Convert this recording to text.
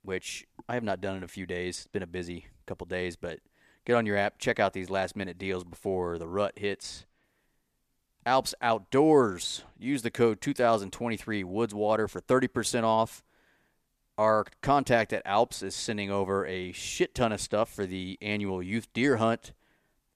which I have not done in a few days. It's been a busy couple of days, but get on your app. Check out these last-minute deals before the rut hits. Alps Outdoors. Use the code 2023WoodsWater for 30% off. Our contact at Alps is sending over a shit ton of stuff for the annual youth deer hunt.